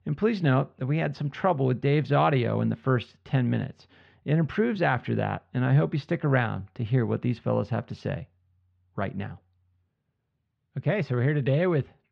And please note that we had some trouble with Dave's audio in the first 10 minutes. It improves after that, and I hope you stick around to hear what these fellows have to say right now. Okay, so we're here today with.